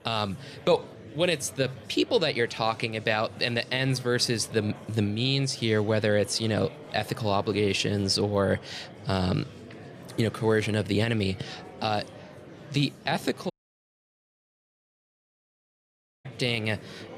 um, but when it's the people that you're talking about, and the ends versus the the means here, whether it's you know ethical obligations or um, you know coercion of the enemy, uh, the ethical protecting